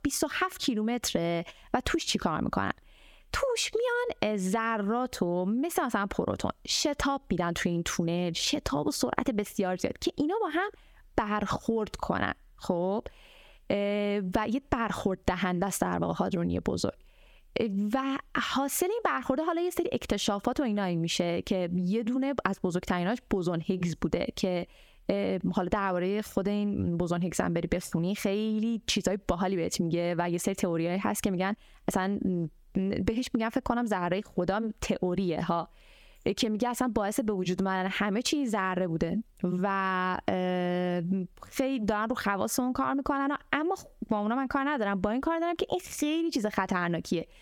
27 کیلومتره و توش چی کار میکنن توش میان ذرات مثل مثلا پروتون شتاب میدن تو این تونل شتاب و سرعت بسیار زیاد که اینا با هم برخورد کنن خوب و یه برخورد دهنده است در واقع هادرونی بزرگ و حاصل این برخورده حالا یه سری اکتشافات و اینا این میشه که یه دونه از بزرگتریناش بوزون هگز بوده که حالا درباره خود این بوزون هگز هم بری خیلی چیزای باحالی بهت میگه و یه سری تئوریایی هست که میگن اصلا بهش میگم فکر کنم ذره خدا تئوریه ها که میگه اصلا باعث به وجود من همه چیز ذره بوده و خیلی دارن رو خواص اون کار میکنن ها. اما با اونها من کار ندارم با این کار دارم که این خیلی چیز خطرناکیه